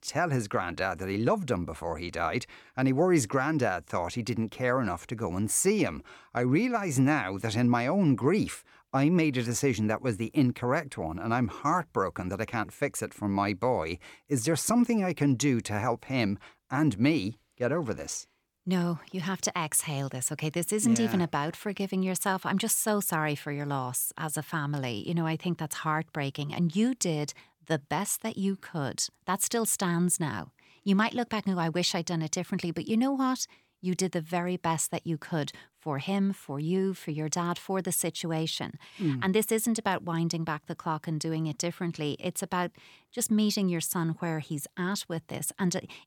tell his granddad that he loved him before he died, and he worries granddad thought he didn't care enough to go and see him. I realise now that in my own grief, I made a decision that was the incorrect one, and I'm heartbroken that I can't fix it for my boy. Is there something I can do to help him and me get over this? No, you have to exhale this, okay? This isn't yeah. even about forgiving yourself. I'm just so sorry for your loss as a family. You know, I think that's heartbreaking. And you did the best that you could. That still stands now. You might look back and go, I wish I'd done it differently. But you know what? You did the very best that you could. For him, for you, for your dad, for the situation. Mm. And this isn't about winding back the clock and doing it differently. It's about just meeting your son where he's at with this. And